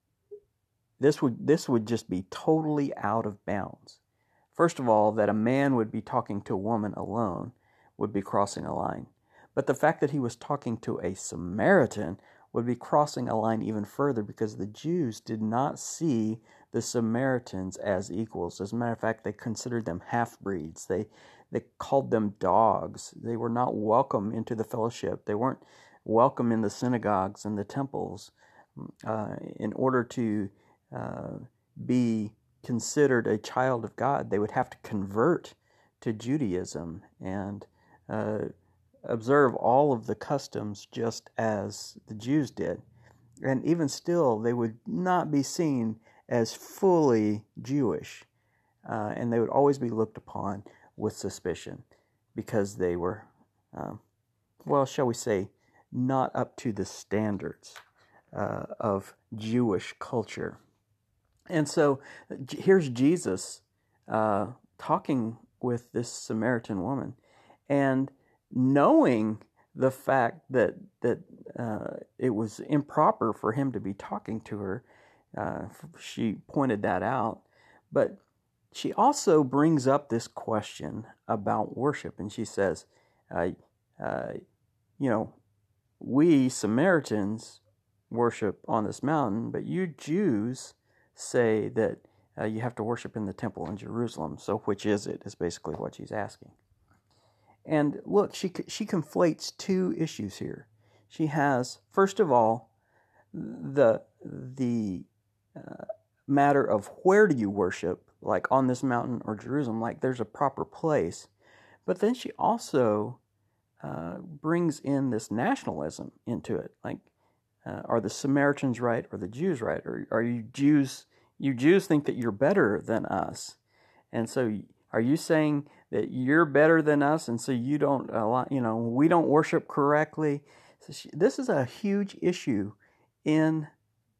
this would this would just be totally out of bounds first of all, that a man would be talking to a woman alone would be crossing a line, but the fact that he was talking to a Samaritan would be crossing a line even further because the Jews did not see. The Samaritans, as equals, as a matter of fact, they considered them half-breeds. They, they called them dogs. They were not welcome into the fellowship. They weren't welcome in the synagogues and the temples. Uh, in order to uh, be considered a child of God, they would have to convert to Judaism and uh, observe all of the customs just as the Jews did. And even still, they would not be seen as fully jewish uh, and they would always be looked upon with suspicion because they were um, well shall we say not up to the standards uh, of jewish culture and so here's jesus uh, talking with this samaritan woman and knowing the fact that that uh, it was improper for him to be talking to her uh, she pointed that out, but she also brings up this question about worship, and she says uh, uh, you know we Samaritans worship on this mountain, but you Jews say that uh, you have to worship in the temple in Jerusalem, so which is it is basically what she 's asking and look she she conflates two issues here: she has first of all the the uh, matter of where do you worship, like on this mountain or Jerusalem? Like, there's a proper place, but then she also uh, brings in this nationalism into it. Like, uh, are the Samaritans right, or the Jews right, or are you Jews? You Jews think that you're better than us, and so are you saying that you're better than us? And so you don't, uh, you know, we don't worship correctly. So she, this is a huge issue in.